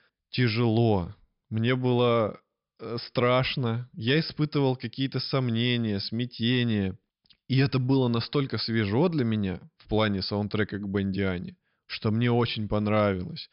тяжело мне было страшно, я испытывал какие-то сомнения, смятения, и это было настолько свежо для меня в плане саундтрека к Бендиане, что мне очень